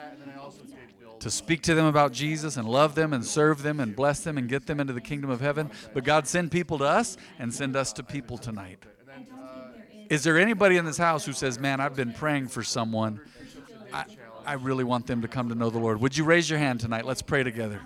to speak to them about Jesus and love them and serve them and bless them and get them into the kingdom of heaven. But, God, send people to us and send us to people tonight. Is there anybody in this house who says, Man, I've been praying for someone? I, I really want them to come to know the Lord. Would you raise your hand tonight? Let's pray together.